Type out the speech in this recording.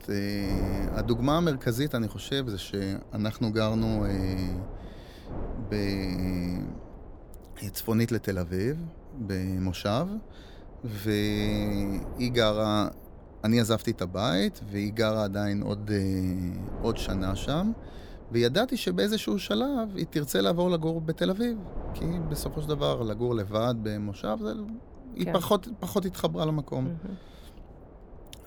הדוגמה המרכזית, אני חושב, זה שאנחנו גרנו... צפונית לתל אביב, במושב, והיא גרה, אני עזבתי את הבית, והיא גרה עדיין עוד, עוד שנה שם, וידעתי שבאיזשהו שלב היא תרצה לעבור לגור בתל אביב, כי בסופו של דבר לגור לבד במושב, זה כן. היא פחות, פחות התחברה למקום. Mm-hmm.